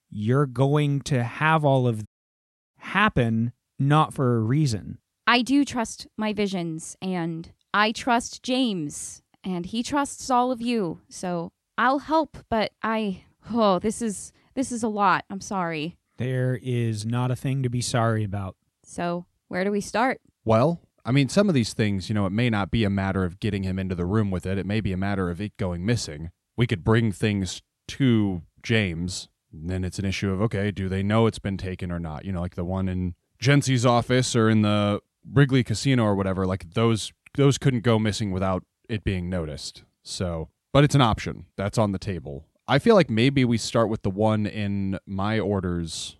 you're going to have all of this happen not for a reason. I do trust my visions and I trust James, and he trusts all of you. So, I'll help, but I Oh, this is this is a lot. I'm sorry. There is not a thing to be sorry about. So, where do we start? Well, I mean, some of these things, you know, it may not be a matter of getting him into the room with it. It may be a matter of it going missing. We could bring things to James. And then it's an issue of okay, do they know it's been taken or not? You know, like the one in Jency's office or in the Wrigley Casino or whatever. Like those, those couldn't go missing without it being noticed. So, but it's an option that's on the table i feel like maybe we start with the one in my orders